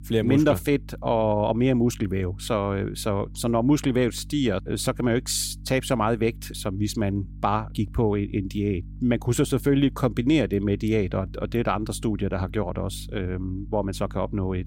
muskler. Mindre fedt og mere muskelvæv. Så, så, så når muskelvævet stiger, så kan man jo ikke tabe så meget vægt som hvis man bare gik på en diæt. Man kunne så selvfølgelig kombinere det med diæt, og det er der andre studier der har gjort også, hvor man så kan opnå